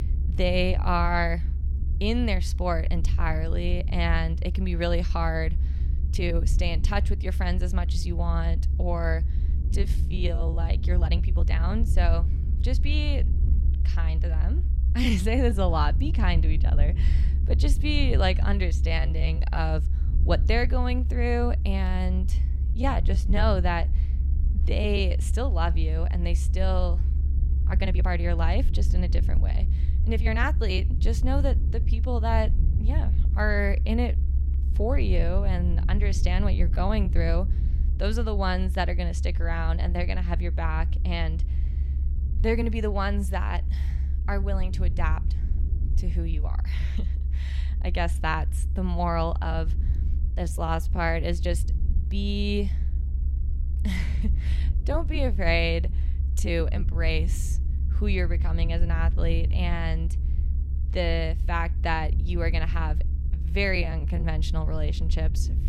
they are in their sport entirely. And it can be really hard to stay in touch with your friends as much as you want or to feel like you're letting people down. So just be kind to them. I say this a lot be kind to each other, but just be like understanding of what they're going through. And yeah, just know that they still love you and they still are going to be a part of your life, just in a different way. And if you're an athlete, just know that the people that, yeah, are in it for you and understand what you're going through, those are the ones that are going to stick around and they're going to have your back and they're going to be the ones that. Are willing to adapt to who you are i guess that's the moral of this last part is just be don't be afraid to embrace who you're becoming as an athlete and the fact that you are going to have very unconventional relationships